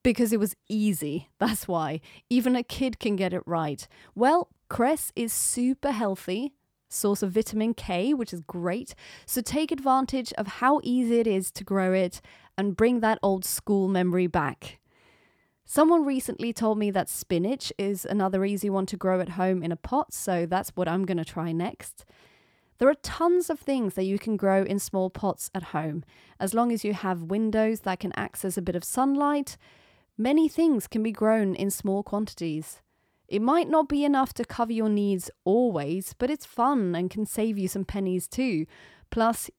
Because it was easy. That's why. Even a kid can get it right. Well, Cress is super healthy, source of vitamin K, which is great. So take advantage of how easy it is to grow it and bring that old school memory back. Someone recently told me that spinach is another easy one to grow at home in a pot. So that's what I'm going to try next. There are tons of things that you can grow in small pots at home, as long as you have windows that can access a bit of sunlight. Many things can be grown in small quantities. It might not be enough to cover your needs always, but it's fun and can save you some pennies too. Plus,